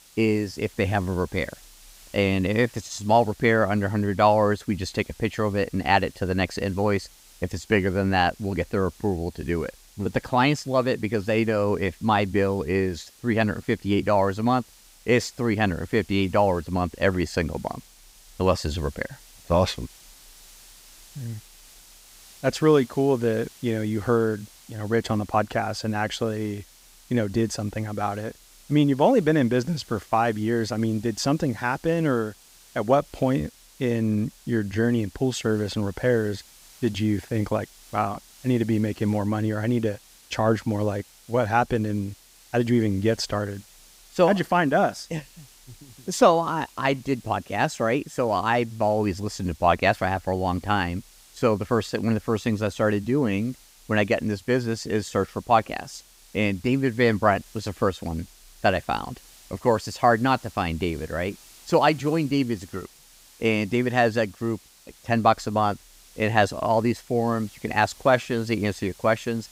is if they have a repair. And if it's a small repair under $100, we just take a picture of it and add it to the next invoice. If it's bigger than that, we'll get their approval to do it. But the clients love it because they know if my bill is three hundred and fifty eight dollars a month, it's three hundred and fifty eight dollars a month every single month, unless it's a repair. That's awesome yeah. That's really cool that you know you heard you know Rich on the podcast and actually you know did something about it. I mean, you've only been in business for five years. I mean, did something happen, or at what point in your journey in pool service and repairs did you think like wow? I need to be making more money, or I need to charge more. Like, what happened, and how did you even get started? So, how'd you find us? so, I, I did podcasts, right? So, I've always listened to podcasts. I have for a long time. So, the first one of the first things I started doing when I got in this business is search for podcasts. And David Van Brent was the first one that I found. Of course, it's hard not to find David, right? So, I joined David's group, and David has that group like ten bucks a month. It has all these forums. You can ask questions. They you answer your questions,